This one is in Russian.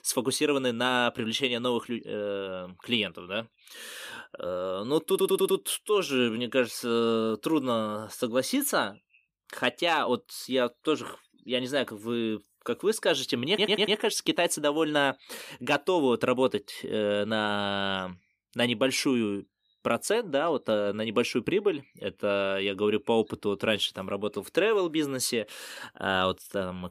сфокусированы на привлечении новых лю- э- клиентов, да. Э-э- но тут тоже, мне кажется, трудно согласиться, хотя вот я тоже, я не знаю, как вы. Как вы скажете? Мне кажется, китайцы довольно готовы отработать э, на на небольшую процент, да, вот на небольшую прибыль, это я говорю по опыту, вот раньше там работал в travel бизнесе, вот там